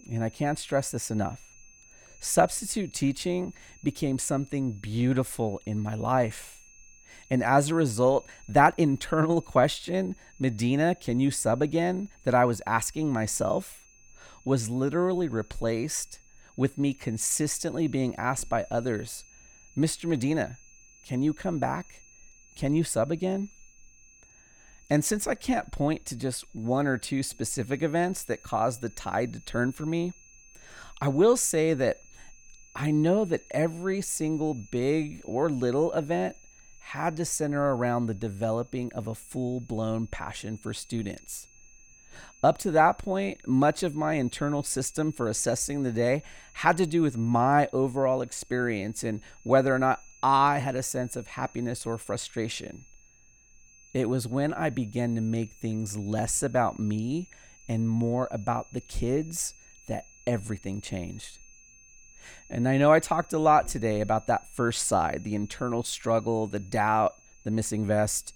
And I can't stress this enough. Substitute teaching became something beautiful in my life. And as a result, that internal question, Medina, can you sub again? That I was asking myself was literally replaced with me consistently being asked by others, Mr. Medina, can you come back? Can you sub again? And since I can't point to just one or two specific events that caused the tide to turn for me, I will say that I know that every single big or little event had to center around the developing of a full blown passion for students. Up to that point, much of my internal system for assessing the day had to do with my overall experience and whether or not. I had a sense of happiness or frustration. It was when I began to make things less about me and more about the kids that everything changed. And I know I talked a lot today about that first side the internal struggle, the doubt, the missing vest.